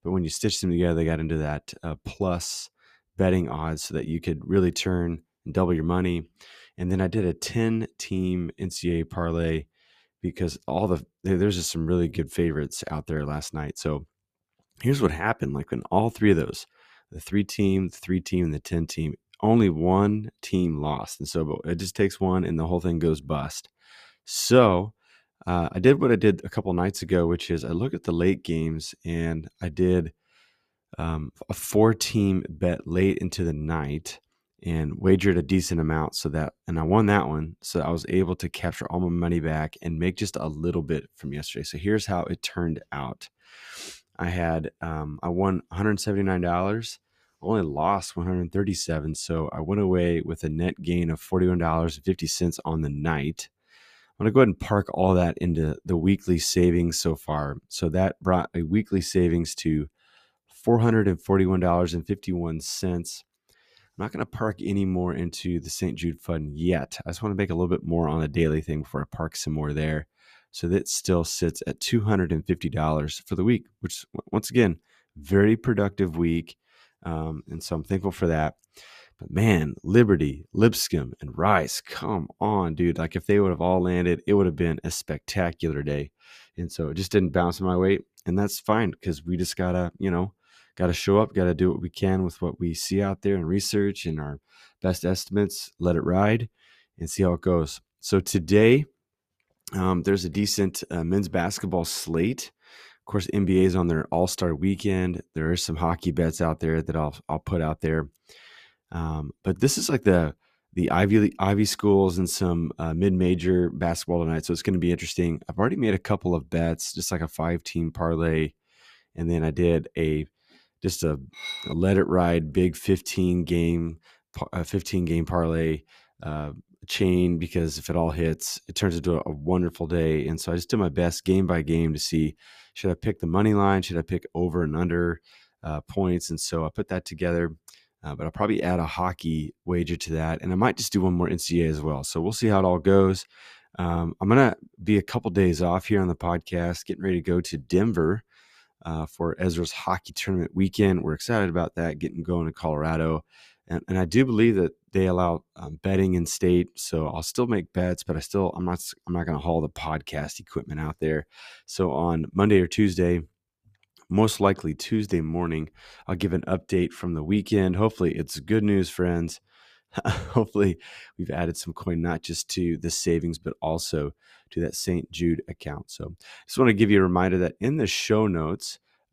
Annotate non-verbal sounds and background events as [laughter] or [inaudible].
but when you stitched them together, they got into that uh, plus betting odds so that you could really turn and double your money. And then I did a 10 team NCA parlay because all the, they, there's just some really good favorites out there last night. So here's what happened like when all three of those, the three team, three team, and the 10 team, only one team lost. And so it just takes one and the whole thing goes bust. So, uh, I did what I did a couple nights ago, which is I look at the late games and I did um, a four-team bet late into the night and wagered a decent amount so that and I won that one, so that I was able to capture all my money back and make just a little bit from yesterday. So here's how it turned out. I had um, I won $179, only lost 137 so I went away with a net gain of $41.50 on the night. I'm gonna go ahead and park all that into the weekly savings so far. So, that brought a weekly savings to $441.51. I'm not gonna park any more into the St. Jude Fund yet. I just wanna make a little bit more on a daily thing for I park some more there. So, that still sits at $250 for the week, which, once again, very productive week. Um, and so, I'm thankful for that. But man, Liberty Lipscomb and Rice, come on, dude! Like if they would have all landed, it would have been a spectacular day. And so it just didn't bounce my weight, and that's fine because we just gotta, you know, gotta show up, gotta do what we can with what we see out there and research and our best estimates. Let it ride and see how it goes. So today, um, there's a decent uh, men's basketball slate. Of course, NBA is on their All Star weekend. There are some hockey bets out there that I'll I'll put out there um but this is like the the ivy ivy schools and some uh, mid-major basketball tonight so it's going to be interesting i've already made a couple of bets just like a five team parlay and then i did a just a, a let it ride big 15 game uh, 15 game parlay uh chain because if it all hits it turns into a, a wonderful day and so i just did my best game by game to see should i pick the money line should i pick over and under uh points and so i put that together uh, but i'll probably add a hockey wager to that and i might just do one more ncaa as well so we'll see how it all goes um, i'm gonna be a couple days off here on the podcast getting ready to go to denver uh, for ezra's hockey tournament weekend we're excited about that getting going to colorado and, and i do believe that they allow um, betting in state so i'll still make bets but i still i'm not i'm not gonna haul the podcast equipment out there so on monday or tuesday most likely Tuesday morning. I'll give an update from the weekend. Hopefully, it's good news, friends. [laughs] Hopefully, we've added some coin, not just to the savings, but also to that St. Jude account. So, I just want to give you a reminder that in the show notes,